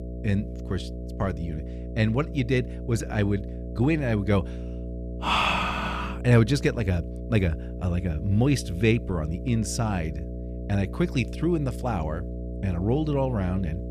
and of course it's part of the unit. And what you did was I would go in, and I would go, and I would just get like a like a, a like a moist vapor on the inside. And I quickly threw in the flour, and I rolled it all around, and